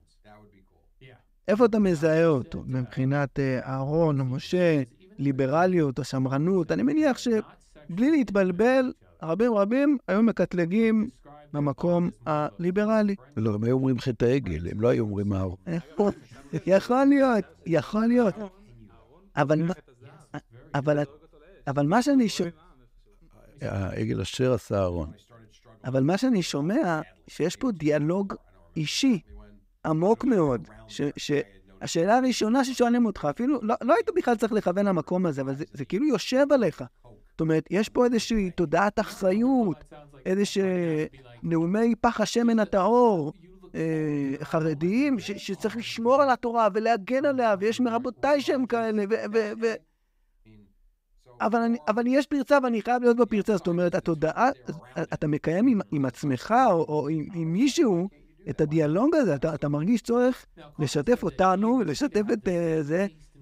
איפה אתה מזהה אותו, מבחינת אהרון, משה, ליברליות או שמרנות? אני מניח שבלי להתבלבל, רבים רבים היו מקטלגים במקום הליברלי. לא, הם היו אומרים חטא העגל, הם לא היו אומרים אהרון. יכול להיות, יכול להיות. אבל מה שאני שומע... העגל אשר עשה אהרון. אבל מה שאני שומע, שיש פה דיאלוג אישי, עמוק מאוד. השאלה הראשונה ששואלים אותך, אפילו לא היית בכלל צריך לכוון למקום הזה, אבל זה כאילו יושב עליך. זאת אומרת, יש פה איזושהי תודעת אחריות, איזשהי נאומי פח השמן הטהור. חרדים ש- שצריך לשמור על התורה ולהגן עליה, ויש מרבותיי שהם כאלה, ו... ו-, ו- אבל, אני, אבל יש פרצה, ואני חייב להיות בפרצה. זאת אומרת, התודעה, אתה מקיים עם, עם עצמך או, או עם, עם מישהו את הדיאלוג הזה, אתה, אתה מרגיש צורך לשתף אותנו ולשתף את זה,